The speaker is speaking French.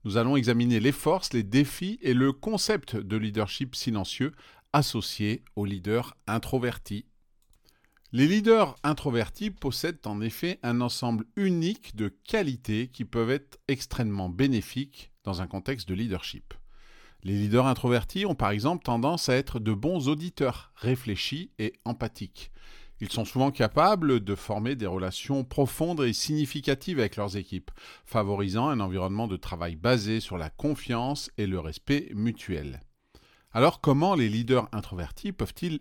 Nous allons examiner les forces, les défis et le concept de leadership silencieux associé au leader introverti. Les leaders introvertis possèdent en effet un ensemble unique de qualités qui peuvent être extrêmement bénéfiques dans un contexte de leadership. Les leaders introvertis ont par exemple tendance à être de bons auditeurs, réfléchis et empathiques. Ils sont souvent capables de former des relations profondes et significatives avec leurs équipes, favorisant un environnement de travail basé sur la confiance et le respect mutuel. Alors comment les leaders introvertis peuvent-ils